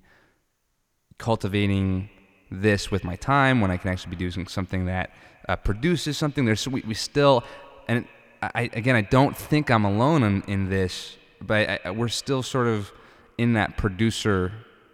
cultivating this with my time when I can actually be doing something that uh, produces something? There's, we, we still, and I, again, I don't think I'm alone in, in this, but I, I, we're still sort of in that producer